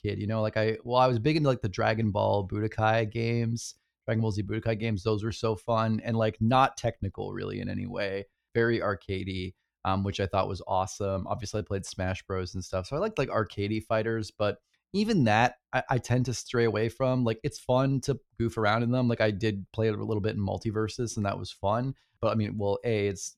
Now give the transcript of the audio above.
you know? Like I well, I was big into like the Dragon Ball Budokai games, Dragon Ball Z Budokai games, those were so fun. And like not technical really in any way. Very arcadey, um, which I thought was awesome. Obviously I played Smash Bros and stuff. So I liked like arcadey fighters, but even that I, I tend to stray away from like it's fun to goof around in them like i did play a little bit in multiverses and that was fun but i mean well a it's